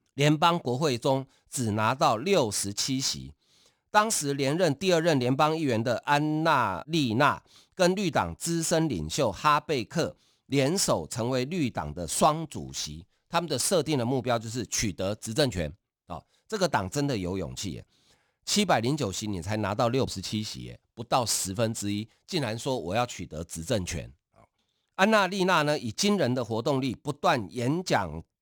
联邦国会中只拿到六十七席。当时连任第二任联邦议员的安娜丽娜跟绿党资深领袖哈贝克联手成为绿党的双主席，他们的设定的目标就是取得执政权。哦，这个党真的有勇气，七百零九席你才拿到六十七席，不到十分之一，竟然说我要取得执政权。安娜丽娜呢，以惊人的活动力，不断演讲